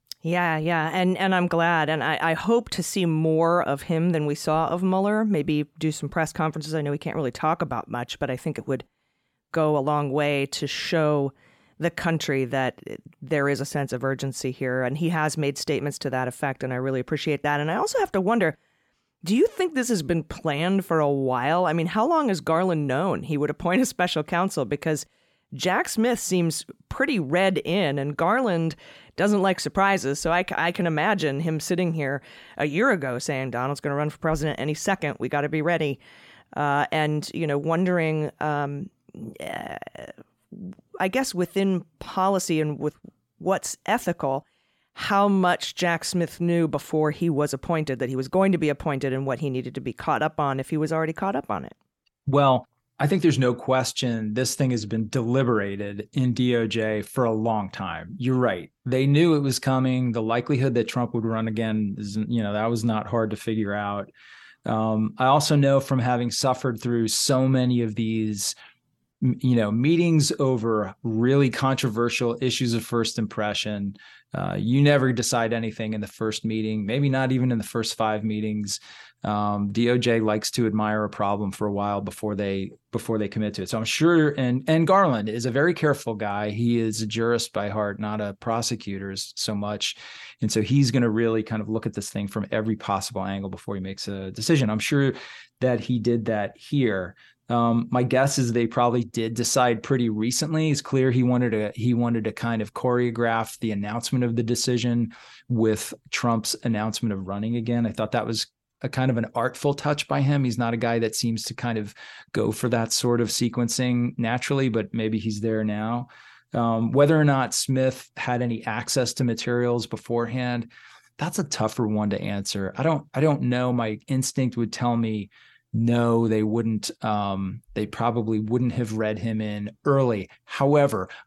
Yeah, yeah, and and I'm glad, and I, I hope to see more of him than we saw of Mueller. Maybe do some press conferences. I know we can't really talk about much, but I think it would. Go a long way to show the country that there is a sense of urgency here. And he has made statements to that effect. And I really appreciate that. And I also have to wonder do you think this has been planned for a while? I mean, how long has Garland known he would appoint a special counsel? Because Jack Smith seems pretty red in and Garland doesn't like surprises. So I, I can imagine him sitting here a year ago saying, Donald's going to run for president any second. We got to be ready. Uh, and, you know, wondering. Um, uh, I guess within policy and with what's ethical, how much Jack Smith knew before he was appointed that he was going to be appointed, and what he needed to be caught up on if he was already caught up on it. Well, I think there's no question this thing has been deliberated in DOJ for a long time. You're right; they knew it was coming. The likelihood that Trump would run again is, you know, that was not hard to figure out. Um, I also know from having suffered through so many of these. You know, meetings over really controversial issues of first impression. Uh, you never decide anything in the first meeting, maybe not even in the first five meetings. Um, DOJ likes to admire a problem for a while before they before they commit to it. So I'm sure, and and Garland is a very careful guy. He is a jurist by heart, not a prosecutor so much, and so he's going to really kind of look at this thing from every possible angle before he makes a decision. I'm sure that he did that here. Um, my guess is they probably did decide pretty recently. It's clear he wanted to. He wanted to kind of choreograph the announcement of the decision with Trump's announcement of running again. I thought that was a kind of an artful touch by him. He's not a guy that seems to kind of go for that sort of sequencing naturally, but maybe he's there now. Um, whether or not Smith had any access to materials beforehand, that's a tougher one to answer. I don't. I don't know. My instinct would tell me no they wouldn't um, they probably wouldn't have read him in early however